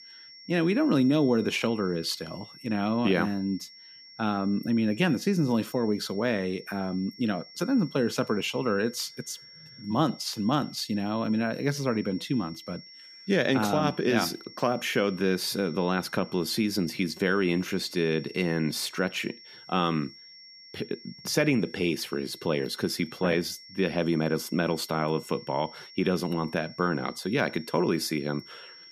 you know, we don't really know where the shoulder is still, you know? Yeah. And um, I mean, again, the season's only four weeks away. Um, you know, sometimes the players separate a shoulder. It's, it's months and months, you know, I mean, I, I guess it's already been two months, but yeah. And um, Klopp is yeah. Klopp showed this uh, the last couple of seasons. He's very interested in stretching, um, p- setting the pace for his players. Cause he plays right. the heavy metal, metal style of football. He doesn't want that burnout. So yeah, I could totally see him